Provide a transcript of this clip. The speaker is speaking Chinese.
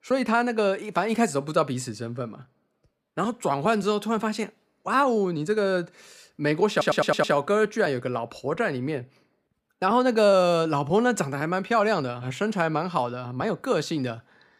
所以他那个一反正一开始都不知道彼此身份嘛。然后转换之后，突然发现，哇哦，你这个美国小哥居然有个老婆在里面。然后那个老婆呢，长得还蛮漂亮的，身材蛮好的，蛮有个性的